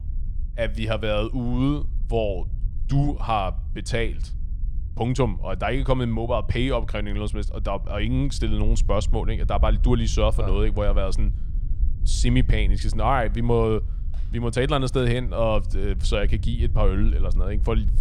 at vi har været ude, hvor du har betalt punktum, og der er ikke kommet en mobile pay opkrævning og der er ingen stillet nogen spørgsmål, ikke? Der er bare, du har lige sørget for ja. noget, ikke? Hvor jeg har været sådan semi-panisk, sådan, right, vi må, vi må tage et eller andet sted hen, og, så jeg kan give et par øl eller sådan noget, ikke? For,